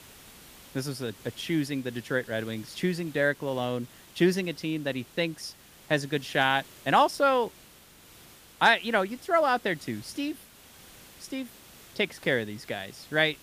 This was a, a choosing the Detroit Red Wings, choosing Derek Lalone, choosing a team that he thinks has a good shot. And also I, you know, you throw out there too, Steve, Steve takes care of these guys, right?